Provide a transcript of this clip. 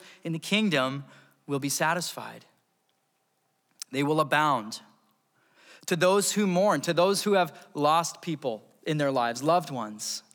in the kingdom will be satisfied. They will abound. To those who mourn, to those who have lost people in their lives, loved ones,